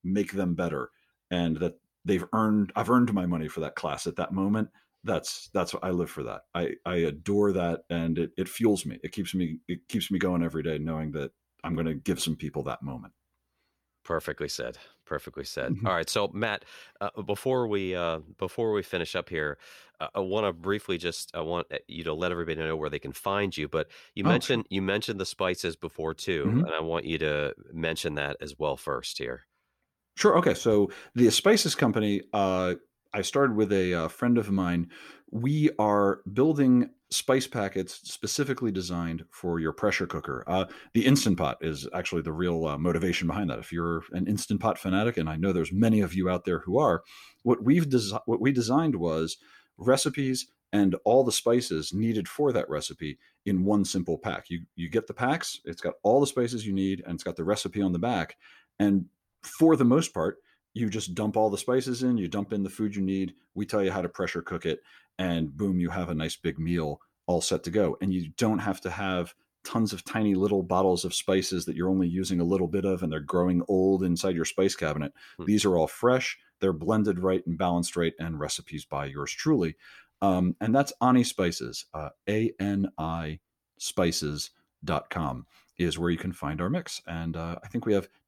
make them better and that they've earned I've earned my money for that class at that moment that's that's what I live for that I, I adore that and it, it fuels me it keeps me it keeps me going every day knowing that I'm gonna give some people that moment perfectly said perfectly said mm-hmm. all right so matt uh, before we uh, before we finish up here uh, i want to briefly just i want you to let everybody know where they can find you but you oh, mentioned sure. you mentioned the spices before too mm-hmm. and i want you to mention that as well first here sure okay so the spices company uh i started with a, a friend of mine we are building spice packets specifically designed for your pressure cooker uh, the instant pot is actually the real uh, motivation behind that if you're an instant pot fanatic and i know there's many of you out there who are what we've de- what we designed was recipes and all the spices needed for that recipe in one simple pack you, you get the packs it's got all the spices you need and it's got the recipe on the back and for the most part you just dump all the spices in, you dump in the food you need. We tell you how to pressure cook it, and boom, you have a nice big meal all set to go. And you don't have to have tons of tiny little bottles of spices that you're only using a little bit of and they're growing old inside your spice cabinet. Hmm. These are all fresh, they're blended right and balanced right, and recipes by yours truly. Um, and that's Ani Spices, uh, A N I Spices.com. Is where you can find our mix, and uh, I think we have